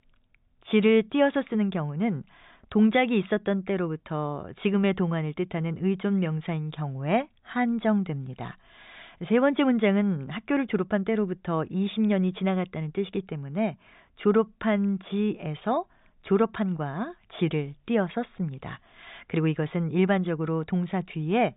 '지'를 띄어서 쓰는 경우는 동작이 있었던 때로부터 지금의 동안을 뜻하는 의존 명사인 경우에 한정됩니다. 세 번째 문장은 학교를 졸업한 때로부터 20년이 지나갔다는 뜻이기 때문에 졸업한 지에서 졸업한과 지를 띄어 썼습니다. 그리고 이것은 일반적으로 동사 뒤에